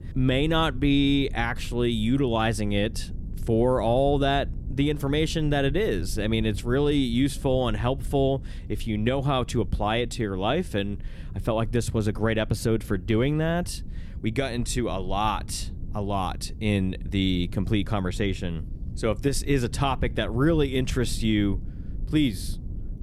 may not be actually utilizing it for all that, the information that it is. I mean, it's really useful and helpful if you know how to apply it to your life. And I felt like this was a great episode for doing that. We got into a lot, a lot in the Complete Conversation. So if this is a topic that really interests you, please